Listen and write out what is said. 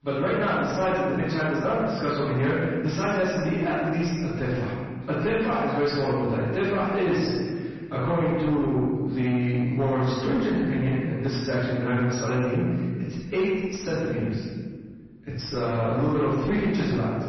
But right now, the size that the B'nishah does not discuss over here, the size has to be at least a tefah. A tefah is very small. Of a tefah is, according to the more stringent opinion, and this is actually the Minhagad it's 8 centimeters. It's a little bit of 3 inches about.